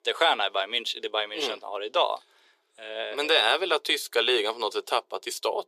i Bayern München, det Bayern München har idag. Mm. Eh. Men det är väl att tyska ligan på något sätt tappat i